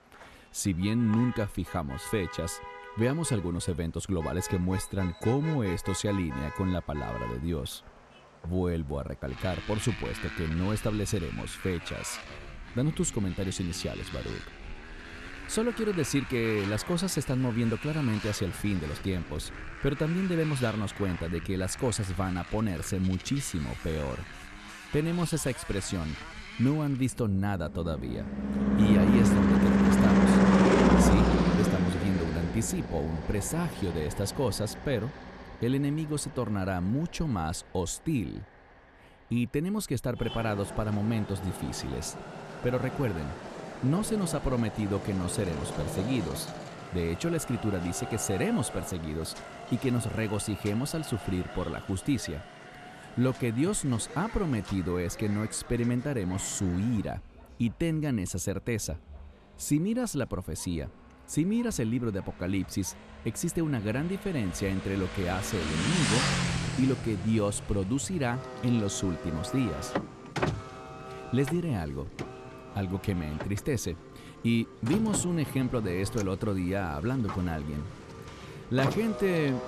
Si bien nunca fijamos fechas, veamos algunos eventos globales que muestran cómo esto se alinea con la palabra de Dios. Vuelvo a recalcar, por supuesto, que no estableceremos fechas. Danos tus comentarios iniciales, Baruch. Solo quiero decir que las cosas se están moviendo claramente hacia el fin de los tiempos, pero también debemos darnos cuenta de que las cosas van a ponerse muchísimo peor. Tenemos esa expresión, no han visto nada todavía, y ahí es donde creo que estamos. Sí, estamos viendo un anticipo, un presagio de estas cosas, pero el enemigo se tornará mucho más hostil. Y tenemos que estar preparados para momentos difíciles. Pero recuerden, no se nos ha prometido que no seremos perseguidos. De hecho, la escritura dice que seremos perseguidos y que nos regocijemos al sufrir por la justicia. Lo que Dios nos ha prometido es que no experimentaremos su ira, y tengan esa certeza. Si miras la profecía, si miras el libro de Apocalipsis, existe una gran diferencia entre lo que hace el enemigo y lo que Dios producirá en los últimos días. Les diré algo algo que me entristece. Y vimos un ejemplo de esto el otro día hablando con alguien. La gente,